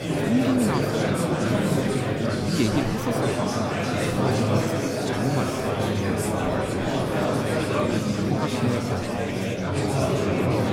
어, 샘김이 나왔을 때였나요? 아니면은 이 얘기를 했었어요 방송 중에 제가 노래 제목을 계속 바, 잘못 말했다고 네 아이 또 팬카페까지